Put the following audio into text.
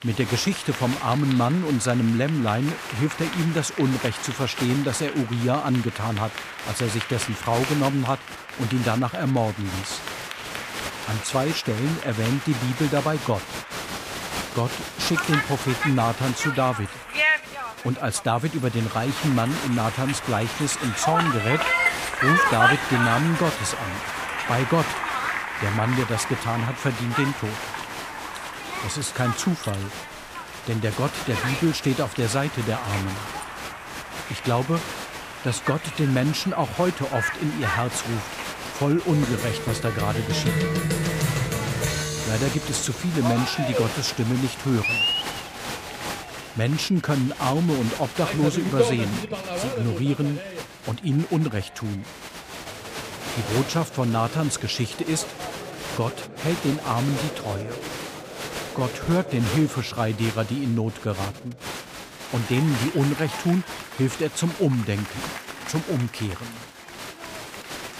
Mit der Geschichte vom armen Mann und seinem Lämmlein hilft er ihm das Unrecht zu verstehen, das er Uriah angetan hat, als er sich dessen Frau genommen hat und ihn danach ermorden ließ. An zwei Stellen erwähnt die Bibel dabei Gott. Gott schickt den Propheten Nathan zu David. Und als David über den reichen Mann in Nathans Gleichnis in Zorn gerät, ruft David den Namen Gottes an. Bei Gott, der Mann, der das getan hat, verdient den Tod. Das ist kein Zufall, denn der Gott der Bibel steht auf der Seite der Armen. Ich glaube, dass Gott den Menschen auch heute oft in ihr Herz ruft, voll ungerecht, was da gerade geschieht. Leider gibt es zu viele Menschen, die Gottes Stimme nicht hören. Menschen können Arme und Obdachlose übersehen, sie ignorieren, und ihnen Unrecht tun. Die Botschaft von Nathans Geschichte ist, Gott hält den Armen die Treue. Gott hört den Hilfeschrei derer, die in Not geraten. Und denen, die Unrecht tun, hilft er zum Umdenken, zum Umkehren.